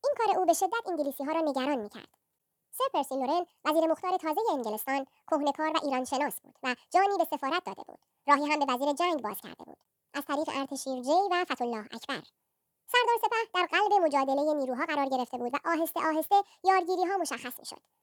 این کار او به شدت انگلیسی ها را نگران می کرد. سر پرسی لورن وزیر مختار تازه انگلستان کوهنکار و ایرانشناس بود و جانی به سفارت داده بود. راهی هم به وزیر جنگ باز کرده بود. از طریق ارتشیر جی و فتولاه اکبر. سردار سپه در قلب مجادله نیروها قرار گرفته بود و آهسته آهسته یارگیری ها مشخص می شد.